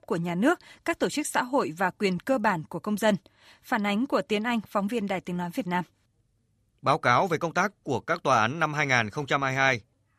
của nhà nước, các tổ chức xã hội và quyền cơ bản của công dân. Phản ánh của Tiến Anh, phóng viên Đài tiếng nói Việt Nam. Báo cáo về công tác của các tòa án năm 2022.